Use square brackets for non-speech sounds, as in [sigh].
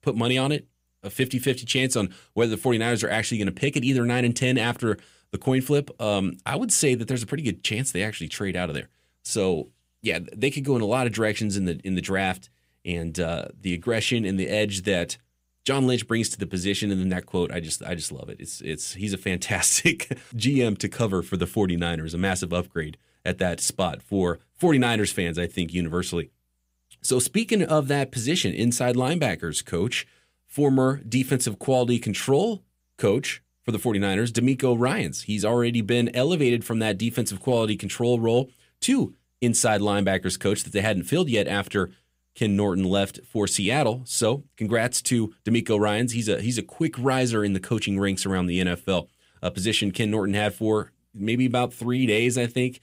put money on it, a 50 50 chance on whether the 49ers are actually going to pick it either nine and 10 after the coin flip. Um, I would say that there's a pretty good chance. They actually trade out of there. So yeah, they could go in a lot of directions in the, in the draft and uh, the aggression and the edge that John Lynch brings to the position. And then that quote, I just, I just love it. It's it's he's a fantastic [laughs] GM to cover for the 49ers, a massive upgrade at that spot for 49ers fans, I think universally. So speaking of that position inside linebackers, coach, Former defensive quality control coach for the 49ers, D'Amico Ryans. He's already been elevated from that defensive quality control role to inside linebackers coach that they hadn't filled yet after Ken Norton left for Seattle. So, congrats to D'Amico Ryans. He's a he's a quick riser in the coaching ranks around the NFL, a position Ken Norton had for maybe about three days, I think,